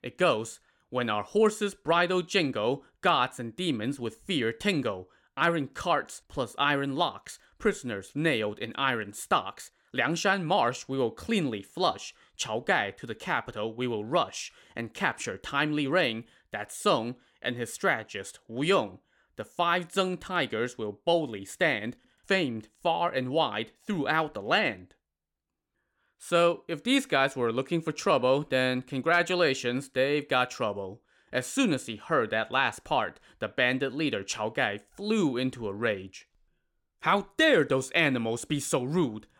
it goes when our horses bridle jingo gods and demons with fear tingle, iron carts plus iron locks prisoners nailed in iron stocks liangshan marsh we will cleanly flush Chao Gai to the capital we will rush and capture timely ring that song and his strategist wu yong the five zeng tigers will boldly stand famed far and wide throughout the land so if these guys were looking for trouble then congratulations they've got trouble as soon as he heard that last part the bandit leader chao gai flew into a rage how dare those animals be so rude